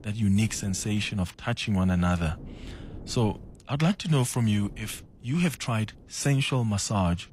that unique sensation of touching one another. So, I'd like to know from you if you have tried sensual massage